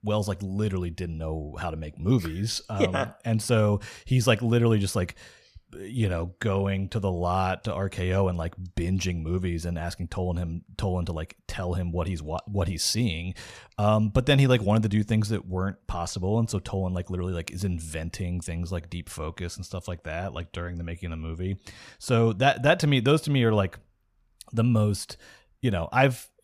wells like literally didn't know how to make movies um, yeah. and so he's like literally just like you know going to the lot to rko and like binging movies and asking tolan him tolan to like tell him what he's what he's seeing um but then he like wanted to do things that weren't possible and so tolan like literally like is inventing things like deep focus and stuff like that like during the making of the movie so that that to me those to me are like the most you know i've